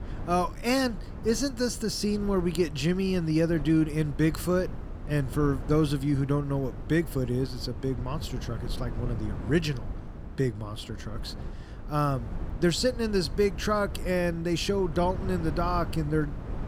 Oh, and isn't this the scene where we get Jimmy and the other dude in Bigfoot? And for those of you who don't know what Bigfoot is, it's a big monster truck. It's like one of the original big monster trucks. Um, they're sitting in this big truck, and they show Dalton in the dock, and they're